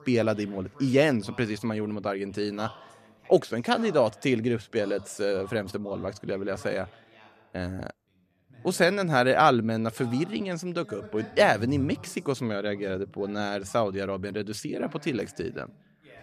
i målet igen, precis som man gjorde mot Argentina. Också en kandidat till gruppspelets främste målvakt skulle jag vilja säga. Och sen den här allmänna förvirringen som dök upp, och även i Mexiko som jag reagerade på när Saudiarabien reducerar på tilläggstiden.